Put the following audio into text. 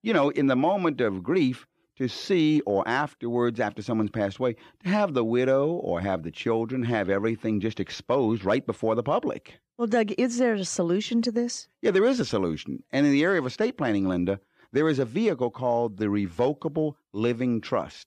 You know, in the moment of grief. To see or afterwards, after someone's passed away, to have the widow or have the children have everything just exposed right before the public. Well, Doug, is there a solution to this? Yeah, there is a solution. And in the area of estate planning, Linda, there is a vehicle called the revocable living